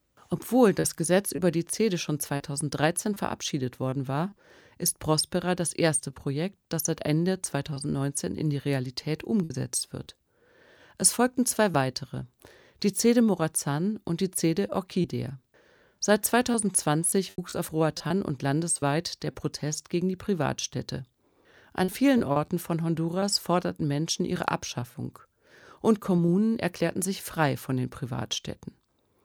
Obwohl das Gesetz über die Zede schon 2013 verabschiedet worden war, ist Prospera das erste Projekt, das seit Ende 2019 in die Realität umgesetzt wird. Es folgten zwei weitere die ZEDE Morazan und die ZEDE Orchidea. Seit 2020 wuchs auf Roatan und landesweit der Protest gegen die Privatstädte. An vielen Orten von Honduras forderten Menschen ihre Abschaffung und Kommunen erklärten sich frei von den Privatstädten.